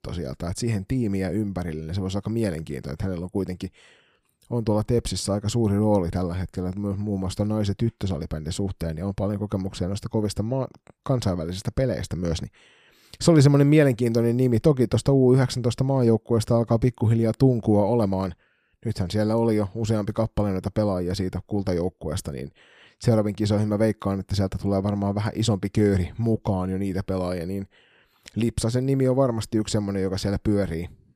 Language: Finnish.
sieltä. Että siihen tiimiä ympärille niin se voisi aika mielenkiintoinen. Että hänellä on kuitenkin on tuolla Tepsissä aika suuri rooli tällä hetkellä. että myös muun muassa naiset tyttösalipäinten suhteen niin on paljon kokemuksia noista kovista ma- kansainvälisistä peleistä myös. Se oli semmoinen mielenkiintoinen nimi. Toki tuosta U19 maajoukkueesta alkaa pikkuhiljaa tunkua olemaan. Nythän siellä oli jo useampi kappale näitä pelaajia siitä kultajoukkueesta, niin seuraavin kisoihin mä veikkaan, että sieltä tulee varmaan vähän isompi köyri mukaan jo niitä pelaajia, niin Lipsasen nimi on varmasti yksi semmoinen, joka siellä pyörii,